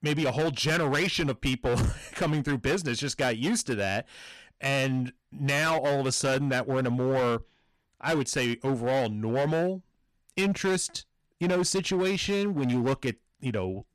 maybe a whole generation of people coming through business just got used to that and now all of a sudden that we're in a more i would say overall normal interest you know situation when you look at you know